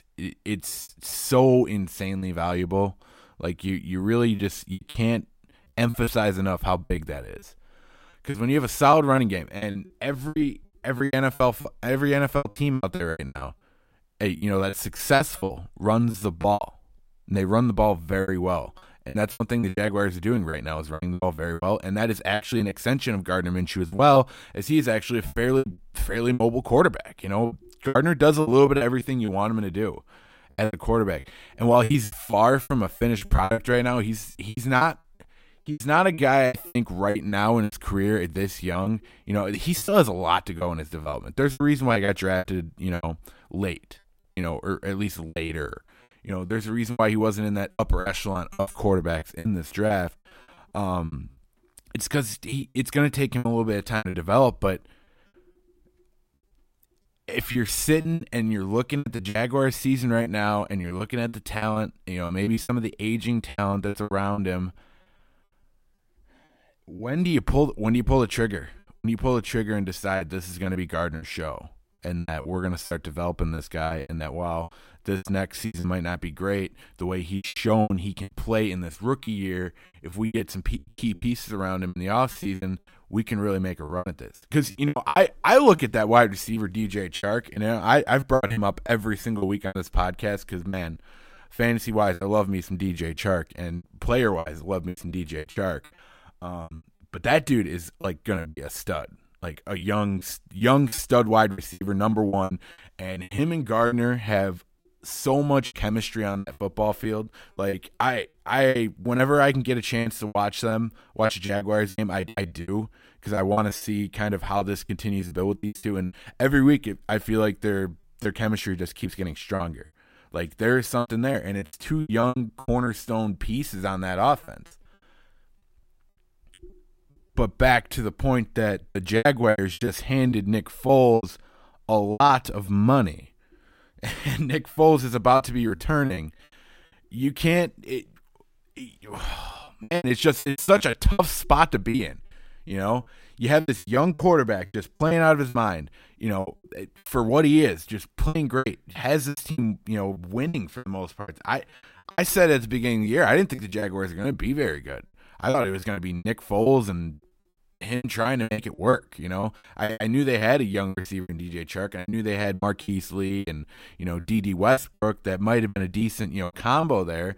it's so insanely valuable. Like you you really just you can't emphasize enough how big that is cuz when you have a solid running game and every every NFL every NFL team out there right now you know that's successful runs the ball and they run the ball very well and that's one thing the Jaguars are doing right now is running the ball very well and that is actually an extension of Gardner Minshew as well as he is actually a fairly fairly mobile quarterback you know Gardner does a little bit of everything you want him to do as a quarterback and while he's far from a finished product right now he's he's not he's not a guy i think right now in his career at this young you know he still has a lot to go in his development there's a reason why he got drafted you know late you know or at least later you know there's a reason why he wasn't in that upper echelon of quarterbacks in this draft um it's because he it's going to take him a little bit of time to develop but if you're sitting and you're looking at the jaguar season right now and you're looking at the talent you know maybe some of the aging talent that's around him when do you pull? When do you pull the trigger? When do you pull the trigger and decide this is going to be Gardner's show and that we're going to start developing this guy and that while this next season might not be great, the way he's shown he can play in this rookie year, if we get some p- key pieces around him in the off season, we can really make a run at this. Because you know, I, I look at that wide receiver DJ Chark and I I've brought him up every single week on this podcast because man, fantasy wise, I love me some DJ Chark and player wise, love me some DJ Chark um but that dude is like gonna be a stud like a young young stud wide receiver number one and him and gardner have so much chemistry on that football field like i i whenever i can get a chance to watch them watch a jaguars game i i do because i want to see kind of how this continues to build with these two and every week it, i feel like their their chemistry just keeps getting stronger like there's something there and it's two young cornerstone pieces on that offense but back to the point that the Jaguars just handed Nick Foles a lot of money, and Nick Foles is about to be returning. You can't. It, it, oh, man, it's just it's such a tough spot to be in. You know, you have this young quarterback just playing out of his mind. You know, for what he is, just playing great has this team you know winning for the most part. I I said at the beginning of the year I didn't think the Jaguars are going to be very good. I thought it was going to be Nick Foles and him trying to make it work you know i, I knew they had a young receiver in dj Chark. and i knew they had Marquise lee and you know dd D. westbrook that might have been a decent you know combo there